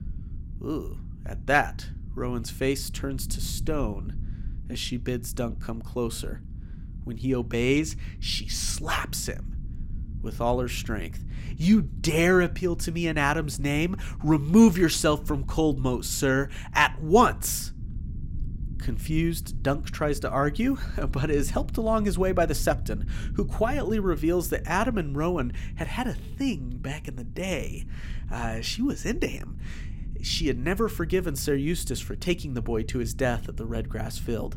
Ooh, at that, Rowan's face turns to stone. As she bids Dunk come closer. When he obeys, she slaps him with all her strength. You dare appeal to me in Adam's name? Remove yourself from Coldmoat, sir, at once! Confused, Dunk tries to argue, but is helped along his way by the Septon, who quietly reveals that Adam and Rowan had had a thing back in the day. Uh, she was into him. She had never forgiven Sir Eustace for taking the boy to his death at the red grass field.